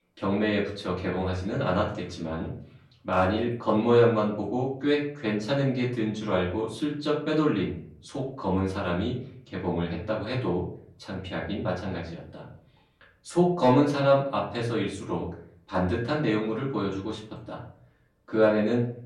경매에 붙여 개봉하지는 않았겠지만, 만일 겉모양만 보고 꽤 괜찮은 게든줄 알고 슬쩍 빼돌린 속 검은 사람이 개봉을 했다고 해도 창피하긴 마찬가지였다. 속 검은 사람 앞에서 일수록 반듯한 내용물을 보여주고 싶었다. 그 안에는